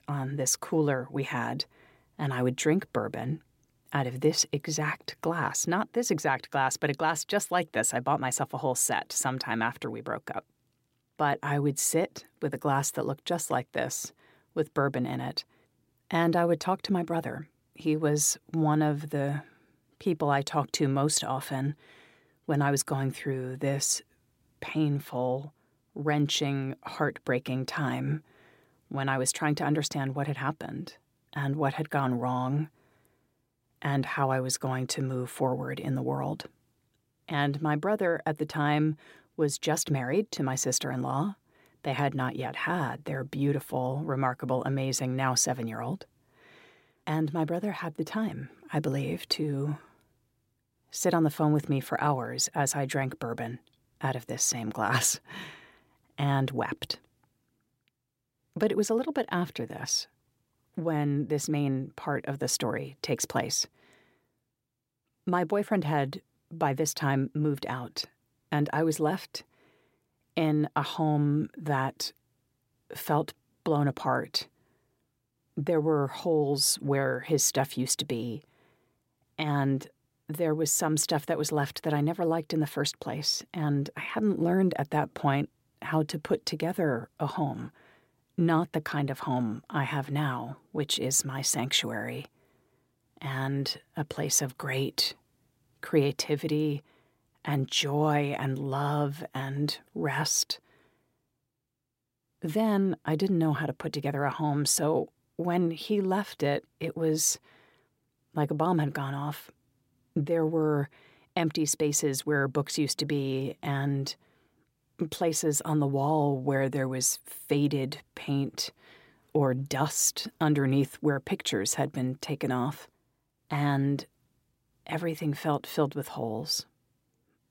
on this cooler we had and I would drink bourbon. Out of this exact glass, not this exact glass, but a glass just like this. I bought myself a whole set sometime after we broke up. But I would sit with a glass that looked just like this, with bourbon in it, and I would talk to my brother. He was one of the people I talked to most often when I was going through this painful, wrenching, heartbreaking time, when I was trying to understand what had happened and what had gone wrong. And how I was going to move forward in the world. And my brother at the time was just married to my sister in law. They had not yet had their beautiful, remarkable, amazing, now seven year old. And my brother had the time, I believe, to sit on the phone with me for hours as I drank bourbon out of this same glass and wept. But it was a little bit after this. When this main part of the story takes place, my boyfriend had by this time moved out, and I was left in a home that felt blown apart. There were holes where his stuff used to be, and there was some stuff that was left that I never liked in the first place, and I hadn't learned at that point how to put together a home. Not the kind of home I have now, which is my sanctuary and a place of great creativity and joy and love and rest. Then I didn't know how to put together a home, so when he left it, it was like a bomb had gone off. There were empty spaces where books used to be and Places on the wall where there was faded paint or dust underneath where pictures had been taken off, and everything felt filled with holes,